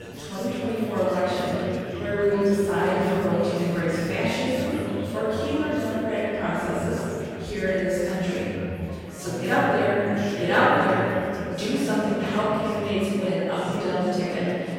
election, where we will decide if we're going to embrace fascism or keep our democratic processes here in this country. So get up there, get out there, do something to help candidates win up and down the ticket,